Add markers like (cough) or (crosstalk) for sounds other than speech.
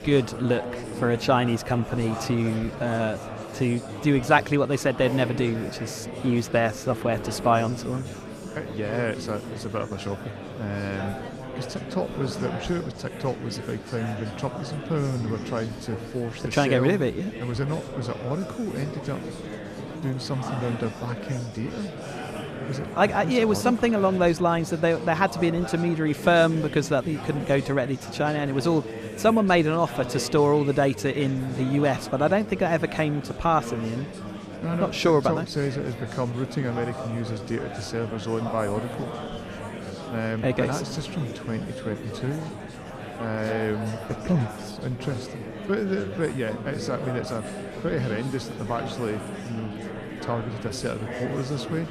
good look for a Chinese company to uh, to do exactly what they said they'd never do, which is use their software to spy on someone. Yeah, it's a it's a bit of a shocker. Because um, TikTok was, the, I'm sure it was TikTok was the big thing when Trump was in power, and they were trying to force. They're trying the sale. to get rid of it, yeah. And was it not? Was it Oracle ended up? Doing something around their back end data was it? I, was yeah, it, it was something along those lines that there they had to be an intermediary firm because that they couldn't go directly to China and it was all someone made an offer to store all the data in the US, but I don't think that ever came to pass in the end. I'm Not it's sure about that. Says it has become routing American users' data to servers owned by Oracle, um, okay. and that's just from 2022. Um, (clears throat) it's interesting, but but yeah, it's I mean it's a pretty horrendous that they've actually you know. Targeted a set of reporters this way,